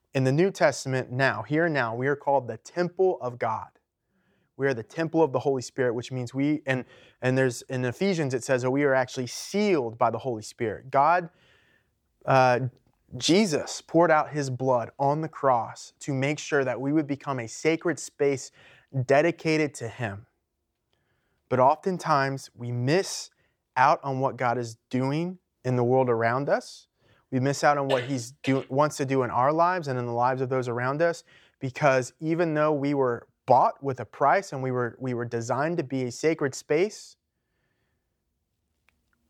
in the New Testament now, here now, we are called the temple of God. We are the temple of the Holy Spirit, which means we. And and there's in Ephesians it says that we are actually sealed by the Holy Spirit. God. Uh, Jesus poured out his blood on the cross to make sure that we would become a sacred space dedicated to him but oftentimes we miss out on what God is doing in the world around us we miss out on what he's do, wants to do in our lives and in the lives of those around us because even though we were bought with a price and we were we were designed to be a sacred space